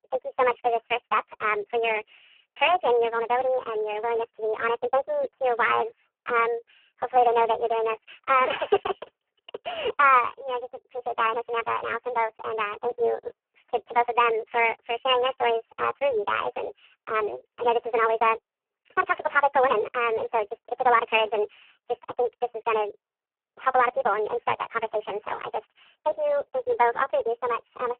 thank you so much for this first step, um, for your courage and your vulnerability and your willingness to be honest. And thank you to your wives. Um, hopefully they know that you're doing this. Um, uh, you know, I just appreciate that. I know Samantha and Allison both. And uh, thank you to to both of them for for sharing their stories uh through you guys and um I know this isn't always a it's not a comfortable topic for women um and so it just it took a lot of courage and just i think this is gonna help a lot of people and and start that conversation so i just thank you thank you both all three of you so much um